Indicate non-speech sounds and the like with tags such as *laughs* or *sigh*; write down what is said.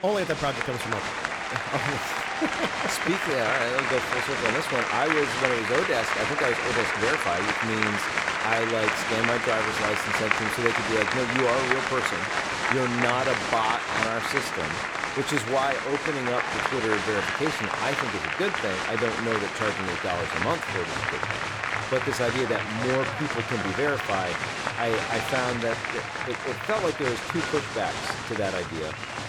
only if that project comes from Upper. Yeah. Only *laughs* speaking, of, all right, it'll go full circle on this one. I was when it was Odesk, I think I was Odesk verified, which means I like scanned my driver's license, and sent it to them so they could be like, no, you are a real person. You're not yeah. a bot on our system, which is why opening up the Twitter verification I think is a good thing. I don't know that charging eight dollars a month for it is a good thing. But this idea that more people can be verified, I, I found that it, it felt like there was two pushbacks to that idea.